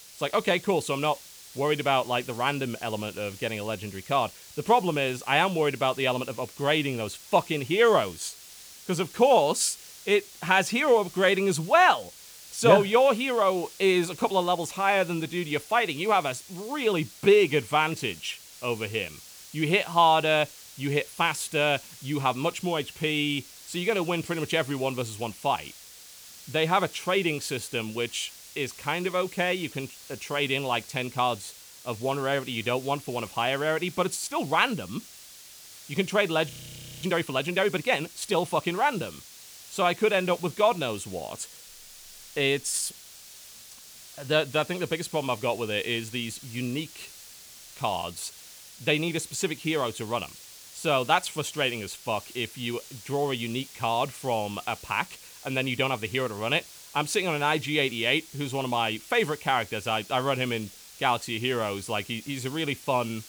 It's like okay, cool. So I'm not. Worried about like the random element of getting a legendary card. The problem is, I am worried about the element of upgrading those fucking heroes. Because, of course, it has hero upgrading as well. So, yeah. your hero is a couple of levels higher than the dude you're fighting. You have a really big advantage over him. You hit harder, you hit faster, you have much more HP. So, you're going to win pretty much every one versus one fight. They have a trading system which is kind of okay you can uh, trade in like 10 cards of one rarity you don't want for one of higher rarity but it's still random you can trade legendary for legendary but again still fucking random so i could end up with god knows what it's the, the i think the biggest problem i've got with it is these unique cards they need a specific hero to run them so that's frustrating as fuck if you draw a unique card from a pack and then you don't have the hero to run it I'm sitting on an IG eighty-eight. Who's one of my favourite characters? I I run him in Galaxy of Heroes. Like he, he's a really fun